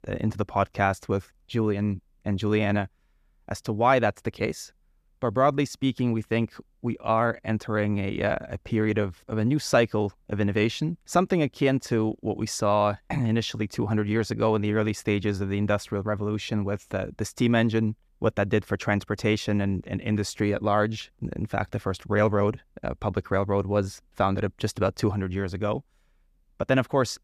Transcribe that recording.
into the podcast with Julian and Juliana as to why that's the case. But broadly speaking, we think we are entering a, uh, a period of, of a new cycle of innovation, something akin to what we saw initially 200 years ago in the early stages of the Industrial Revolution with uh, the steam engine, what that did for transportation and, and industry at large. In fact, the first railroad, uh, public railroad, was founded just about 200 years ago. But then of course,